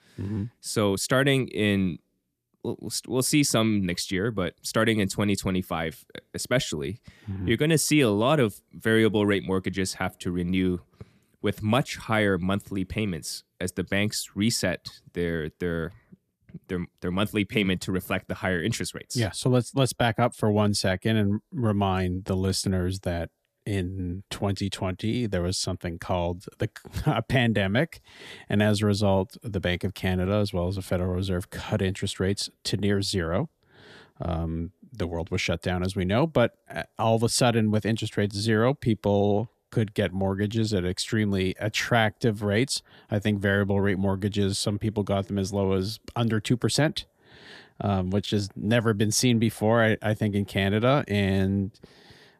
So starting in we'll, we'll see some next year, but starting in 2025 especially, mm-hmm. you're gonna see a lot of variable rate mortgages have to renew. With much higher monthly payments, as the banks reset their, their their their monthly payment to reflect the higher interest rates. Yeah, So let's let's back up for one second and remind the listeners that in 2020 there was something called the a pandemic, and as a result, the Bank of Canada as well as the Federal Reserve cut interest rates to near zero. Um, the world was shut down, as we know, but all of a sudden, with interest rates zero, people. Could get mortgages at extremely attractive rates. I think variable rate mortgages, some people got them as low as under 2%, um, which has never been seen before, I, I think, in Canada. And